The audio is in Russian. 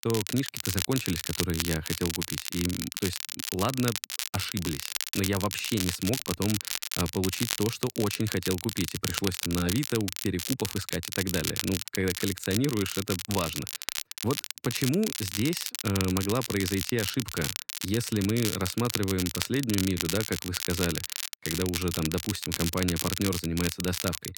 то книжки-то закончились, которые я хотел купить. И, то есть, ладно, ошиблись, но я вообще не смог потом получить то, что очень хотел купить, и пришлось там на Авито перекупов искать и так далее. Ну, когда коллекционируешь, это важно. Вот почему здесь э, могла произойти ошибка, если мы рассматриваем последнюю милю, да, как вы сказали, когда уже там, допустим, компания-партнер занимается доставкой.